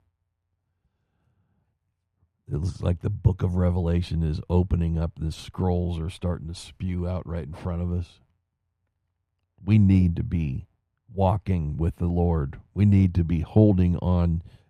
It looks like the book of Revelation is opening up. The scrolls are starting to spew out right in front of us. We need to be walking with the Lord. We need to be holding on